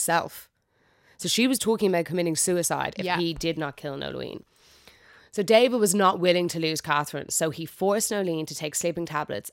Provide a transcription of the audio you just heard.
so she was talking about committing suicide if yeah. he did not kill nolene so david was not willing to lose catherine so he forced nolene to take sleeping tablets